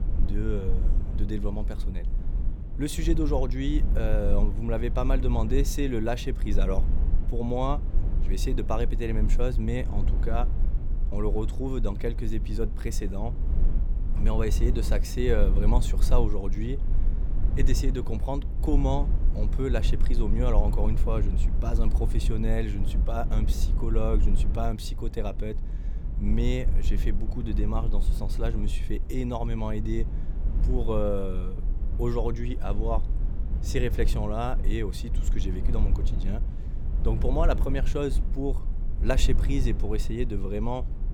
de, euh, de développement personnel. Le sujet d'aujourd'hui, euh, vous me l'avez pas mal demandé, c'est le lâcher-prise. Alors pour moi, je vais essayer de ne pas répéter les mêmes choses, mais en tout cas, on le retrouve dans quelques épisodes précédents, mais on va essayer de s'axer euh, vraiment sur ça aujourd'hui et d'essayer de comprendre comment on peut lâcher prise au mieux. Alors encore une fois, je ne suis pas un professionnel, je ne suis pas un psychologue, je ne suis pas un psychothérapeute, mais j'ai fait beaucoup de démarches dans ce sens-là. Je me suis fait énormément aider pour euh, aujourd'hui avoir ces réflexions-là et aussi tout ce que j'ai vécu dans mon quotidien. Donc pour moi, la première chose pour lâcher prise et pour essayer de vraiment